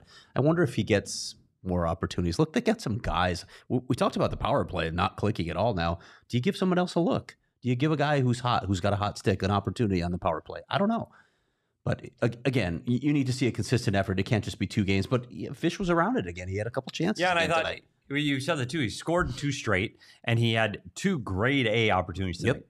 i wonder if he gets more opportunities look they get some guys we, we talked about the power play not clicking at all now do you give someone else a look do you give a guy who's hot who's got a hot stick an opportunity on the power play i don't know but again you need to see a consistent effort it can't just be two games but fish was around it again he had a couple chances yeah and i thought tonight. You saw the two. He scored two straight and he had two grade A opportunities. To yep.